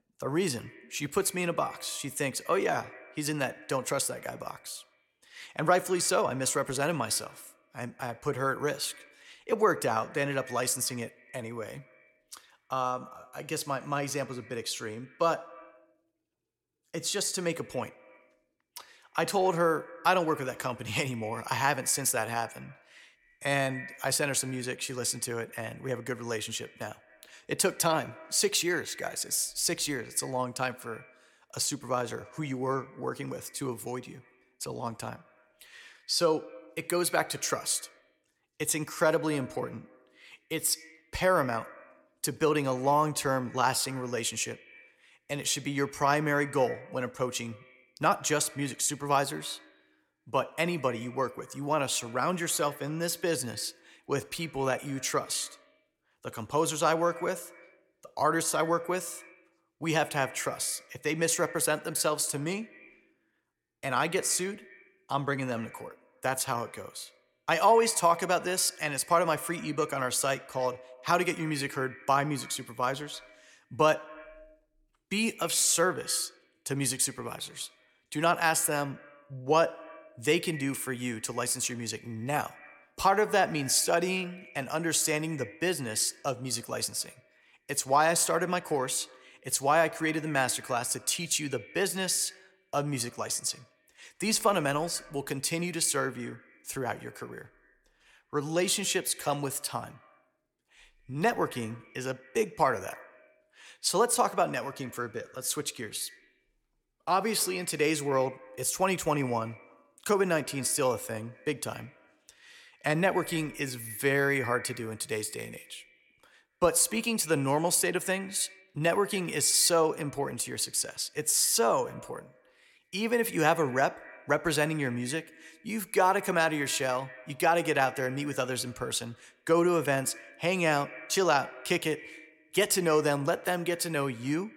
The reason she puts me in a box. She thinks, oh, yeah, he's in that don't trust that guy box. And rightfully so, I misrepresented myself. I, I put her at risk. It worked out. They ended up licensing it anyway. Um, I guess my, my example is a bit extreme, but it's just to make a point. I told her, I don't work with that company anymore. I haven't since that happened. And I sent her some music. She listened to it, and we have a good relationship now. It took time, six years, guys. It's six years. It's a long time for a supervisor who you were working with to avoid you. It's a long time. So it goes back to trust. It's incredibly important. It's paramount to building a long term, lasting relationship. And it should be your primary goal when approaching not just music supervisors, but anybody you work with. You want to surround yourself in this business with people that you trust. The composers I work with, the artists I work with, we have to have trust. If they misrepresent themselves to me and I get sued, I'm bringing them to court. That's how it goes. I always talk about this, and it's part of my free ebook on our site called How to Get Your Music Heard by Music Supervisors. But be of service to music supervisors. Do not ask them what they can do for you to license your music now. Part of that means studying and understanding the business of music licensing. It's why I started my course. It's why I created the masterclass to teach you the business of music licensing. These fundamentals will continue to serve you throughout your career. Relationships come with time. Networking is a big part of that. So let's talk about networking for a bit. Let's switch gears. Obviously in today's world, it's 2021. COVID-19 is still a thing big time and networking is very hard to do in today's day and age. But speaking to the normal state of things, networking is so important to your success. It's so important. Even if you have a rep representing your music, you've got to come out of your shell. You got to get out there and meet with others in person. Go to events, hang out, chill out, kick it, get to know them, let them get to know you.